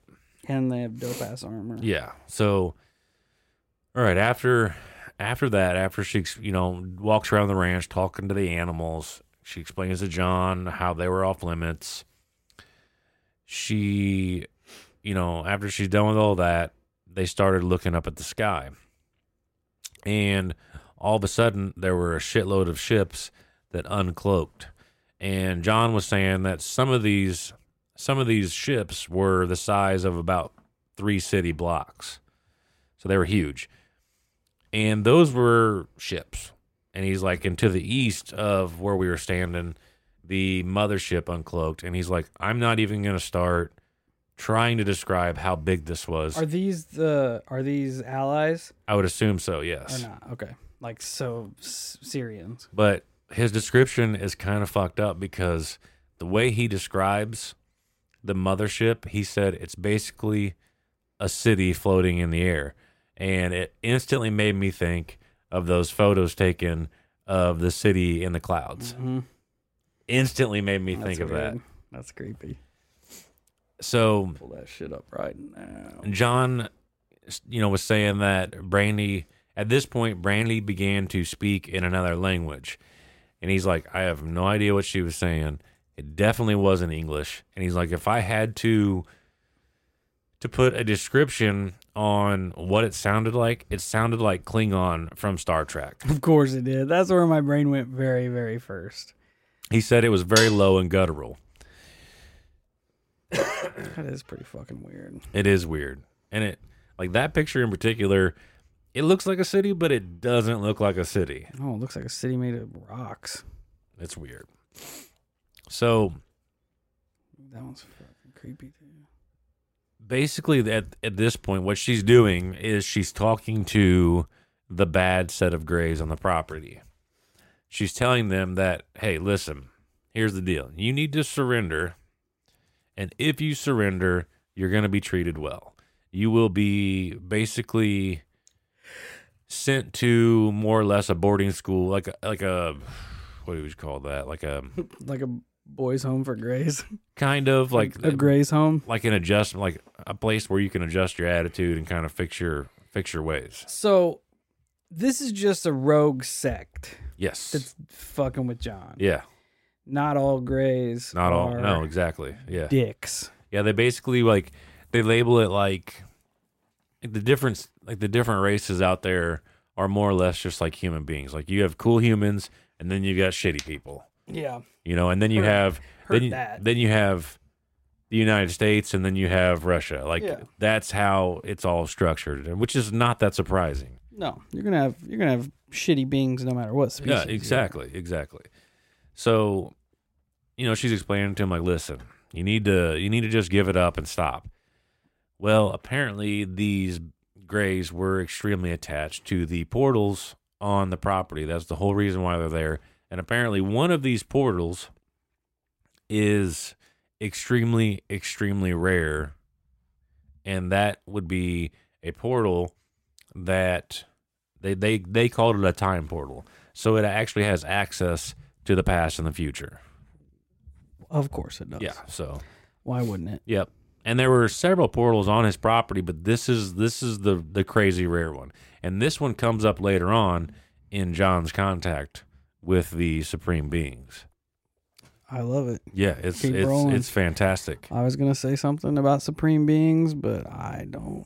And they have dope ass armor. Yeah. So, all right. After after that, after she you know walks around the ranch talking to the animals she explains to John how they were off limits. She you know, after she's done with all that, they started looking up at the sky. And all of a sudden there were a shitload of ships that uncloaked. And John was saying that some of these some of these ships were the size of about 3 city blocks. So they were huge. And those were ships and he's like and to the east of where we were standing the mothership uncloaked and he's like i'm not even gonna start trying to describe how big this was are these the are these allies i would assume so yes or not okay like so syrians but his description is kind of fucked up because the way he describes the mothership he said it's basically a city floating in the air and it instantly made me think of those photos taken of the city in the clouds, mm-hmm. instantly made me think That's of weird. that. That's creepy. So pull that shit up right now, John. You know, was saying that Brandy at this point Brandy began to speak in another language, and he's like, "I have no idea what she was saying." It definitely wasn't English, and he's like, "If I had to to put a description." On what it sounded like, it sounded like Klingon from Star Trek. Of course, it did. That's where my brain went very, very first. He said it was very low and guttural. That is pretty fucking weird. It is weird. And it, like that picture in particular, it looks like a city, but it doesn't look like a city. Oh, it looks like a city made of rocks. It's weird. So, that one's fucking creepy. Too. Basically, at, at this point, what she's doing is she's talking to the bad set of grays on the property. She's telling them that, hey, listen, here's the deal. You need to surrender. And if you surrender, you're going to be treated well. You will be basically sent to more or less a boarding school, like a, like a what do you call that? Like a, like a, boys home for grays kind of like a, a grays home like an adjustment like a place where you can adjust your attitude and kind of fix your fix your ways so this is just a rogue sect yes that's fucking with john yeah not all grays not all are no exactly yeah dicks yeah they basically like they label it like the difference like the different races out there are more or less just like human beings like you have cool humans and then you got shitty people yeah you know, and then you hurt, have hurt then you, that. then you have the United States and then you have Russia, like yeah. that's how it's all structured, which is not that surprising no you're gonna have you're gonna have shitty beings, no matter what species yeah exactly you know. exactly, so you know she's explaining to him like listen, you need to you need to just give it up and stop well, apparently, these grays were extremely attached to the portals on the property that's the whole reason why they're there. And apparently one of these portals is extremely, extremely rare. And that would be a portal that they, they they called it a time portal. So it actually has access to the past and the future. Of course it does. Yeah. So why wouldn't it? Yep. And there were several portals on his property, but this is this is the, the crazy rare one. And this one comes up later on in John's contact. With the supreme beings, I love it. Yeah, it's Keep it's rolling. it's fantastic. I was gonna say something about supreme beings, but I don't